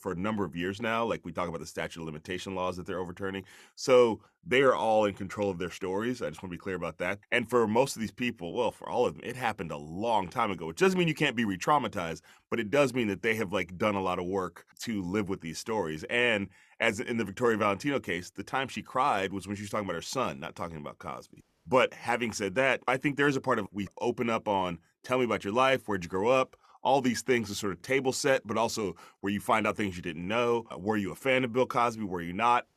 for a number of years now like we talk about the statute of limitation laws that they're overturning so they are all in control of their stories i just want to be clear about that and for most of these people well for all of them it happened a long time ago it doesn't mean you can't be re-traumatized but it does mean that they have like done a lot of work to live with these stories and as in the victoria valentino case the time she cried was when she was talking about her son not talking about cosby but having said that, I think there is a part of we open up on tell me about your life, where'd you grow up? All these things are sort of table set, but also where you find out things you didn't know. Uh, were you a fan of Bill Cosby? Were you not?